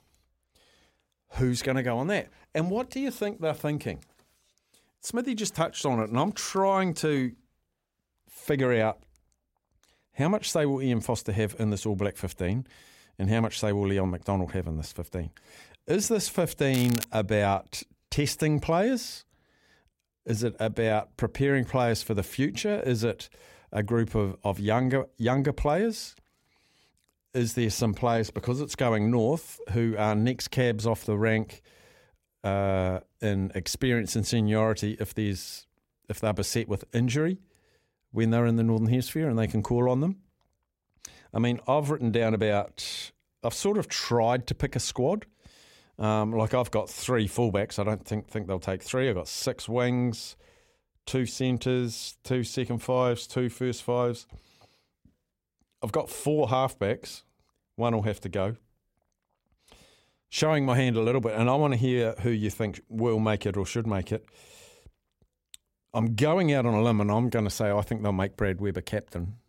Who's gonna go on that? And what do you think they're thinking? Smithy just touched on it and I'm trying to figure out how much say will Ian Foster have in this all black fifteen and how much they will Leon McDonald have in this fifteen? Is this fifteen about testing players? Is it about preparing players for the future? Is it a group of, of younger younger players? Is there some players because it's going north who are next cabs off the rank uh, in experience and seniority? If there's if they're beset with injury when they're in the northern hemisphere and they can call on them, I mean I've written down about I've sort of tried to pick a squad. Um, like I've got three fullbacks. I don't think think they'll take three. I've got six wings, two centres, two second fives, two first fives. I've got four halfbacks, one will have to go, showing my hand a little bit, and I want to hear who you think will make it or should make it. I'm going out on a limb and I'm going to say, I think they'll make Brad Weber captain.